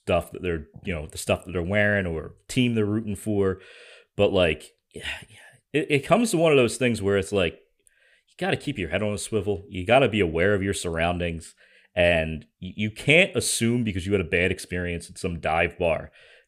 that they're, you know, the stuff that they're wearing or team they're rooting for. But, like, yeah, yeah. It, it comes to one of those things where it's like, you got to keep your head on a swivel. You got to be aware of your surroundings. And you, you can't assume because you had a bad experience at some dive bar